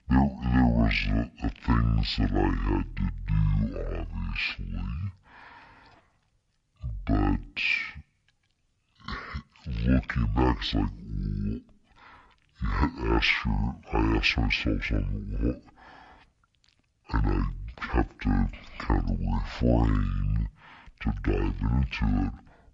There there was a, a things that I had to do, obviously, but. Looking back, it's like well, you ask your. I asked myself something, well, and I kept to kind of refrain to dive into it.